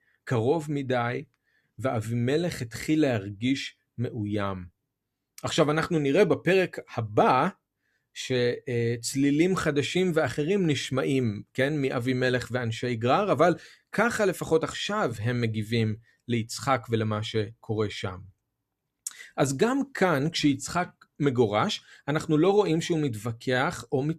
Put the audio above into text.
קרוב מדי, ואבימלך התחיל להרגיש מאוים. עכשיו אנחנו נראה בפרק הבא שצלילים חדשים ואחרים נשמעים, כן, מאבימלך ואנשי גרר, אבל ככה לפחות עכשיו הם מגיבים ליצחק ולמה שקורה שם. אז גם כאן כשיצחק מגורש, אנחנו לא רואים שהוא מתווכח או